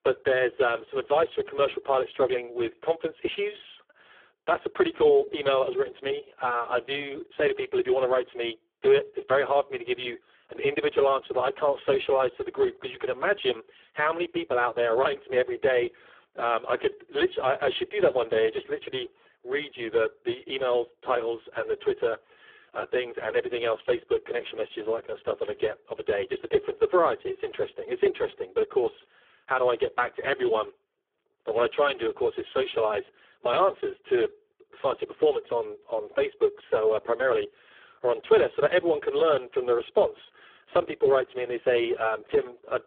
But there's um, some advice for commercial pilots struggling with confidence issues. That's a pretty cool email that was written to me. Uh, I do say to people, if you want to write to me, do it it's very hard for me to give you an individual answer that i can't socialize to the group because you can imagine how many people out there are writing to me every day um, i could literally I, I should do that one day i just literally read you the, the emails titles and the twitter uh, things and everything else facebook connection messages all that kind of stuff that i get of a day just the different the variety it's interesting it's interesting but of course how do i get back to everyone and what i try and do of course is socialize my answers to Fast performance on on Facebook, so uh, primarily, or on Twitter, so that everyone can learn from the response. Some people write to me and they say, um, "Tim,